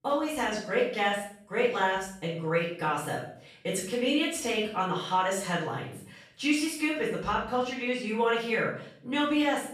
Always has great guests, great laughs, and great gossip. It's a comedian's take on the hottest headlines. Juicy Scoop is the pop culture news you want to hear. No BS,